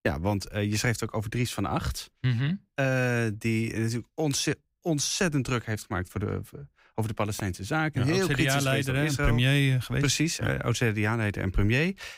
Ja, want uh, je schrijft ook over Dries van acht. Mm-hmm. Uh, die natuurlijk ontzettend. Ontzettend druk heeft gemaakt voor de over de Palestijnse zaken. Een cda ja, leider en premier geweest. Precies, cda ja. leider en premier.